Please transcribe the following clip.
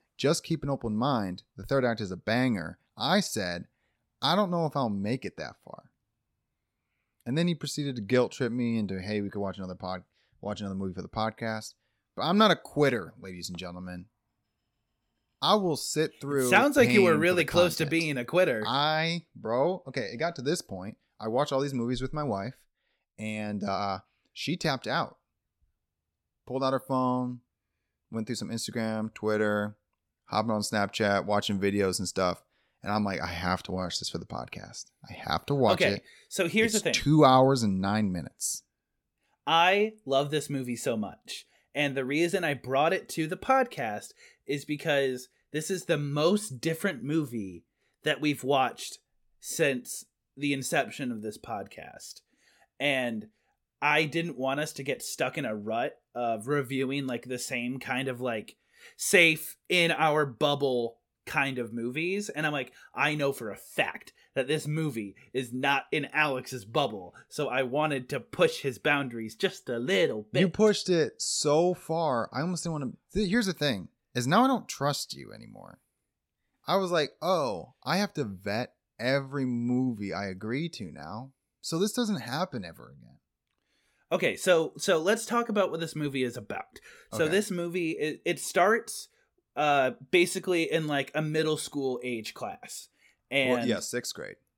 just keep an open mind the third act is a banger I said. I don't know if I'll make it that far. And then he proceeded to guilt trip me into hey, we could watch another pod, watch another movie for the podcast. But I'm not a quitter, ladies and gentlemen. I will sit through it Sounds like you were really close podcast. to being a quitter. I, bro. Okay, it got to this point. I watched all these movies with my wife and uh she tapped out. Pulled out her phone, went through some Instagram, Twitter, hopping on Snapchat, watching videos and stuff. And I'm like, I have to watch this for the podcast. I have to watch okay. it. So here's it's the thing two hours and nine minutes. I love this movie so much. And the reason I brought it to the podcast is because this is the most different movie that we've watched since the inception of this podcast. And I didn't want us to get stuck in a rut of reviewing like the same kind of like safe in our bubble kind of movies and i'm like i know for a fact that this movie is not in alex's bubble so i wanted to push his boundaries just a little bit you pushed it so far i almost didn't want to th- here's the thing is now i don't trust you anymore i was like oh i have to vet every movie i agree to now so this doesn't happen ever again okay so so let's talk about what this movie is about so okay. this movie it, it starts uh, basically in like a middle school age class and well, yeah sixth grade